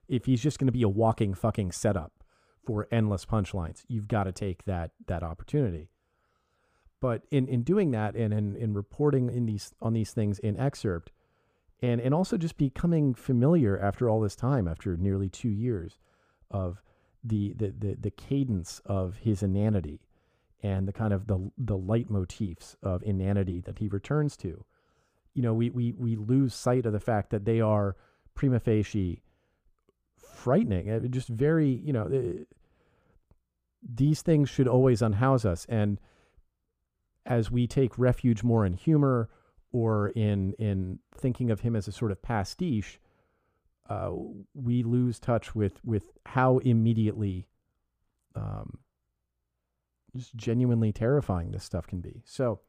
if he's just going to be a walking fucking setup for endless punchlines, you've got to take that, that opportunity. But in, in doing that and in, in reporting in these, on these things in excerpt, and, and also just becoming familiar after all this time, after nearly two years of the, the, the, the cadence of his inanity and the kind of the, the light motifs of inanity that he returns to you know we, we, we lose sight of the fact that they are prima facie frightening just very you know these things should always unhouse us and as we take refuge more in humor or in in thinking of him as a sort of pastiche uh, we lose touch with with how immediately um, just genuinely terrifying. This stuff can be so.